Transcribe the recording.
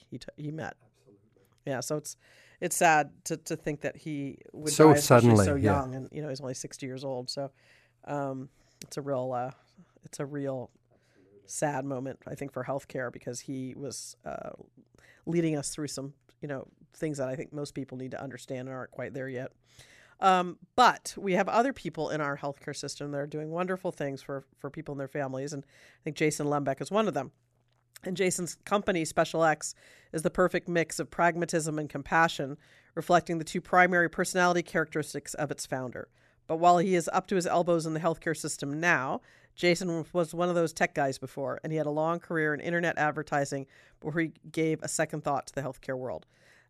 he, t- he met. Absolutely. Yeah, so it's it's sad to, to think that he would so die, suddenly so young yeah. and you know he's only sixty years old. So um, it's a real uh, it's a real. Sad moment, I think, for healthcare because he was uh, leading us through some, you know, things that I think most people need to understand and aren't quite there yet. Um, but we have other people in our healthcare system that are doing wonderful things for for people and their families, and I think Jason Lumbeck is one of them. And Jason's company, Special X, is the perfect mix of pragmatism and compassion, reflecting the two primary personality characteristics of its founder. But while he is up to his elbows in the healthcare system now. Jason was one of those tech guys before, and he had a long career in internet advertising before he gave a second thought to the healthcare world.